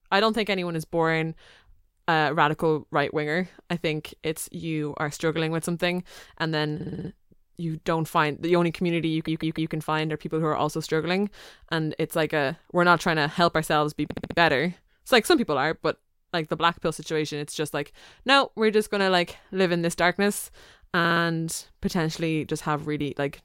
I don't think anyone is born a radical right winger. I think it's you are struggling with something, and then. You don't find the only community you can find are people who are also struggling, and it's like a we're not trying to help ourselves be better. It's like some people are, but like the black pill situation, it's just like no, we're just gonna like live in this darkness and potentially just have really like